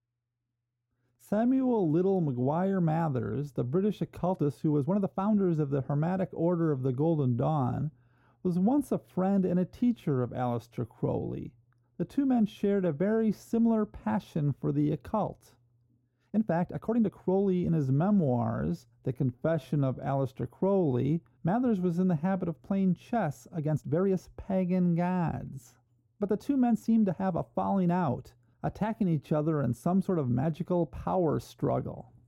Samuel Little Maguire Mathers, the British occultist who was one of the founders of the Hermetic Order of the Golden Dawn, was once a friend and a teacher of Aleister Crowley. The two men shared a very similar passion for the occult. In fact, according to Crowley in his memoirs, The Confession of Aleister Crowley, Mathers was in the habit of playing chess against various pagan gods. But the two men seemed to have a falling out. Attacking each other in some sort of magical power struggle.